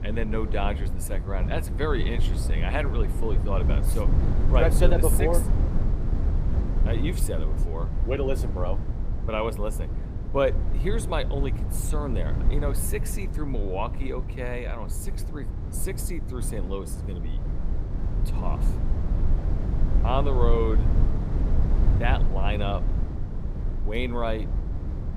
and then no dodgers in the second round that's very interesting i hadn't really fully thought about it so right Did i've so said that before six, uh, you've said it before wait to listen bro but i wasn't listening but here's my only concern there you know 60 through milwaukee okay i don't know 63 60 through st louis is going to be tough on the road that lineup wainwright